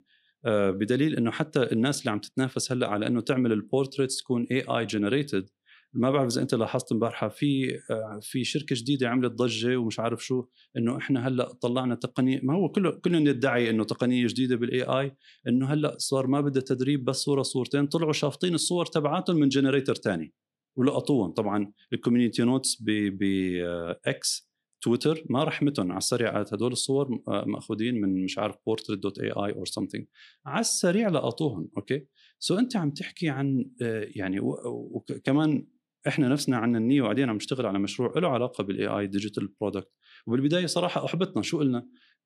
بدليل أنه حتى الناس اللي عم تتنافس هلا على أنه تعمل البورتريت تكون أي آي ما بعرف اذا انت لاحظت امبارحه في في شركه جديده عملت ضجه ومش عارف شو انه احنا هلا طلعنا تقنيه ما هو كله كلهم يدعي انه تقنيه جديده بالاي اي انه هلا صار ما بدها تدريب بس صوره صورتين طلعوا شافطين الصور تبعاتهم من جنريتر ثاني ولقطوهم طبعا الكوميونتي نوتس ب اكس تويتر ما رحمتهم على السريع هدول الصور ماخوذين من مش عارف بورتريت دوت اي اي اور سمثينغ على السريع لقطوهم اوكي okay. سو so انت عم تحكي عن يعني وكمان احنا نفسنا عنا النيه وقاعدين عم نشتغل على مشروع له علاقه بالاي اي ديجيتال برودكت وبالبدايه صراحه احبطنا شو قلنا؟